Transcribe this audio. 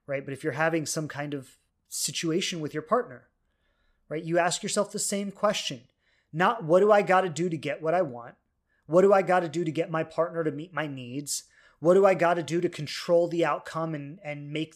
Right? But if you're having some kind of situation with your partner, right? You ask yourself the same question, not what do I got to do to get what I want? What do I got to do to get my partner to meet my needs? What do I got to do to control the outcome and, and make